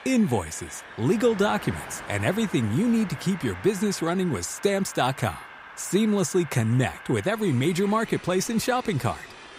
invoices, legal documents, and everything you need to keep your business running with Stamps.com seamlessly connect with every major marketplace and shopping cart.